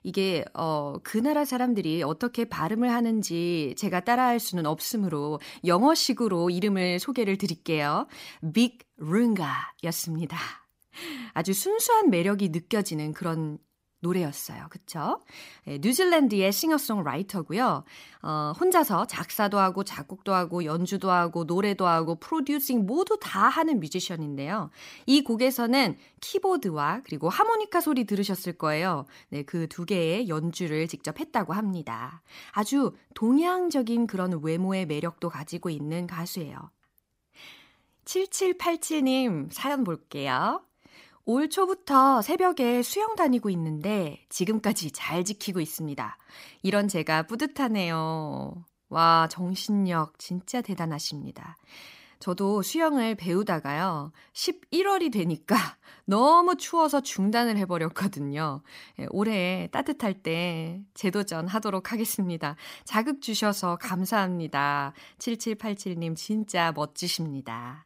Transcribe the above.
이게, 어, 그 나라 사람들이 어떻게 발음을 하는지 제가 따라할 수는 없으므로, 영어식으로 이름을 소개를 드릴게요. 빅 룬가 였습니다. 아주 순수한 매력이 느껴지는 그런 노래였어요. 그쵸죠 네, 뉴질랜드의 싱어송라이터고요. 어, 혼자서 작사도 하고 작곡도 하고 연주도 하고 노래도 하고 프로듀싱 모두 다 하는 뮤지션인데요. 이 곡에서는 키보드와 그리고 하모니카 소리 들으셨을 거예요. 네, 그두 개의 연주를 직접 했다고 합니다. 아주 동양적인 그런 외모의 매력도 가지고 있는 가수예요. 7787님 사연 볼게요. 올 초부터 새벽에 수영 다니고 있는데 지금까지 잘 지키고 있습니다. 이런 제가 뿌듯하네요. 와, 정신력 진짜 대단하십니다. 저도 수영을 배우다가요. 11월이 되니까 너무 추워서 중단을 해버렸거든요. 올해 따뜻할 때 재도전 하도록 하겠습니다. 자극 주셔서 감사합니다. 7787님 진짜 멋지십니다.